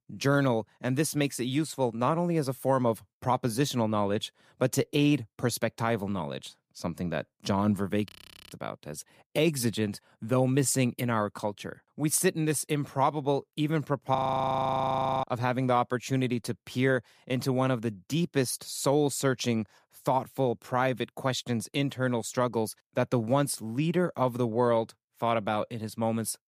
journal, and this makes it useful not only as a form of propositional knowledge, but to aid perspectival knowledge, something that John Verveke about as exigent, though missing in our culture. We sit in this improbable, even preposterous of having the opportunity to peer into one of the deepest, soul searching, thoughtful, private questions, internal struggles that the once leader of the world thought about in his moments